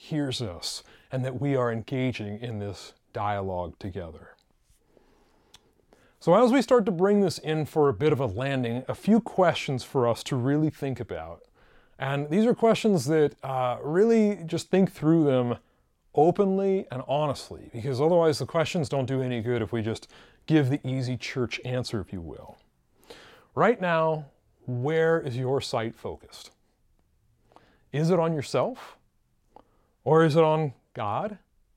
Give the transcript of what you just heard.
hears us and that we are engaging in this dialogue together. So, as we start to bring this in for a bit of a landing, a few questions for us to really think about. And these are questions that uh, really just think through them openly and honestly, because otherwise the questions don't do any good if we just give the easy church answer, if you will. Right now, where is your sight focused? Is it on yourself? Or is it on God